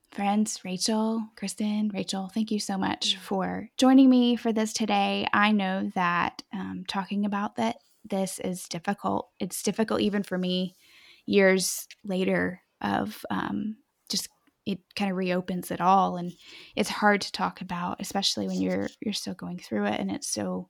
Friends, Rachel, Kristen, Rachel, thank you so much for joining me for this today. I know that um, talking about that this is difficult. It's difficult even for me, years later of um, just it kind of reopens it all, and it's hard to talk about, especially when you're you're still going through it and it's so